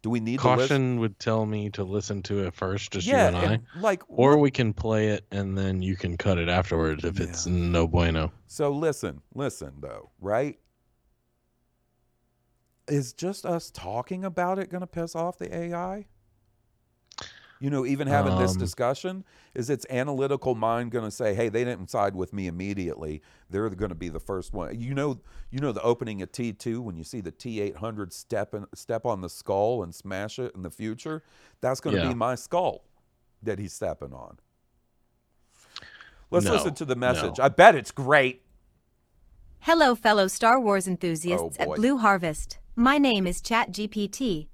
do we need caution to would tell me to listen to it first just yeah, you and i and like or what? we can play it and then you can cut it afterwards if yeah. it's no bueno so listen listen though right is just us talking about it gonna piss off the ai you know, even having um, this discussion, is its analytical mind going to say, hey, they didn't side with me immediately? They're going to be the first one. You know, you know, the opening of T2 when you see the T800 step, in, step on the skull and smash it in the future? That's going to yeah. be my skull that he's stepping on. Let's no, listen to the message. No. I bet it's great. Hello, fellow Star Wars enthusiasts oh, at Blue Harvest. My name is ChatGPT,